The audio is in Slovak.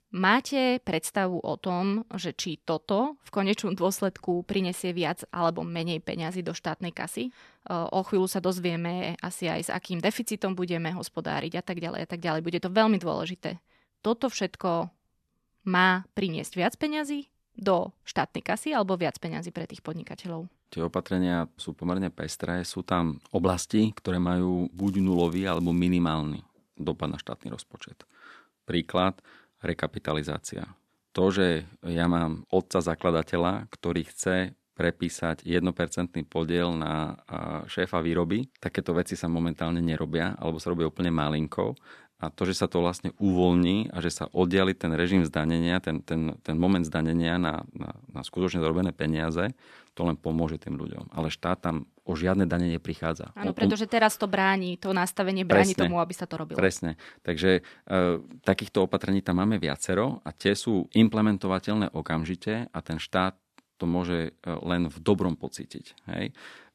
Máte predstavu o tom, že či toto v konečnom dôsledku prinesie viac alebo menej peňazí do štátnej kasy? O chvíľu sa dozvieme asi aj s akým deficitom budeme hospodáriť a tak ďalej a tak ďalej. Bude to veľmi dôležité. Toto všetko má priniesť viac peňazí do štátnej kasy alebo viac peňazí pre tých podnikateľov? Tie opatrenia sú pomerne pestré. Sú tam oblasti, ktoré majú buď nulový alebo minimálny dopad na štátny rozpočet. Príklad: rekapitalizácia. To, že ja mám otca zakladateľa, ktorý chce prepísať 1% podiel na šéfa výroby, takéto veci sa momentálne nerobia, alebo sa robia úplne malinko. A to, že sa to vlastne uvoľní a že sa oddiali ten režim zdanenia, ten, ten, ten moment zdanenia na, na, na skutočne zrobené peniaze, to len pomôže tým ľuďom. Ale štát tam o žiadne danenie neprichádza. Áno, pretože teraz to bráni, to nastavenie bráni presne, tomu, aby sa to robilo. Presne. Takže e, takýchto opatrení tam máme viacero a tie sú implementovateľné okamžite a ten štát to môže len v dobrom pocitiť. E,